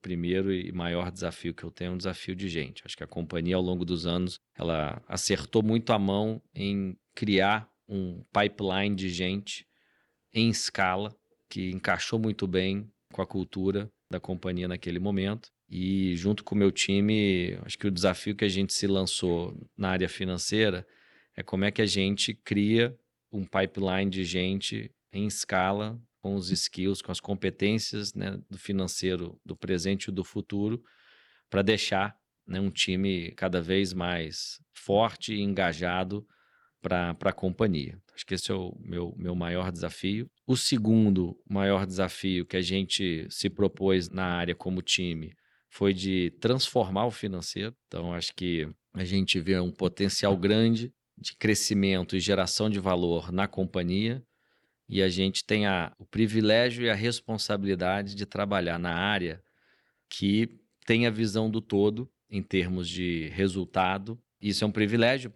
primeiro e maior desafio que eu tenho, um desafio de gente. Acho que a companhia ao longo dos anos ela acertou muito a mão em criar um pipeline de gente em escala que encaixou muito bem com a cultura da companhia naquele momento. E junto com o meu time, acho que o desafio que a gente se lançou na área financeira é como é que a gente cria um pipeline de gente em escala. Com os skills, com as competências né, do financeiro do presente e do futuro, para deixar né, um time cada vez mais forte e engajado para a companhia. Acho que esse é o meu, meu maior desafio. O segundo maior desafio que a gente se propôs na área como time foi de transformar o financeiro. Então, acho que a gente vê um potencial grande de crescimento e geração de valor na companhia. E a gente tem a, o privilégio e a responsabilidade de trabalhar na área que tem a visão do todo em termos de resultado. Isso é um privilégio,